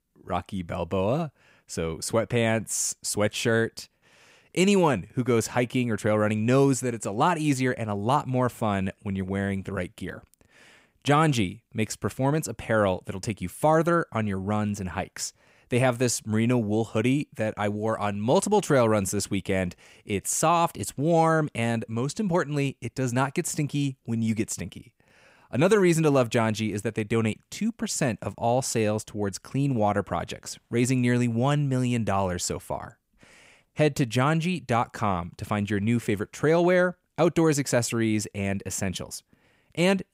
Rocky Balboa. So, sweatpants, sweatshirt. Anyone who goes hiking or trail running knows that it's a lot easier and a lot more fun when you're wearing the right gear. Johnji makes performance apparel that'll take you farther on your runs and hikes they have this merino wool hoodie that i wore on multiple trail runs this weekend it's soft it's warm and most importantly it does not get stinky when you get stinky another reason to love jonji is that they donate 2% of all sales towards clean water projects raising nearly $1 million so far head to jonji.com to find your new favorite trail wear outdoors accessories and essentials and